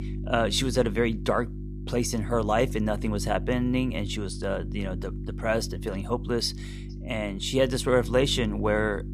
she was at a very dark place in her life, and nothing was happening, and she was uh, you know de- depressed and feeling hopeless, and she had this revelation where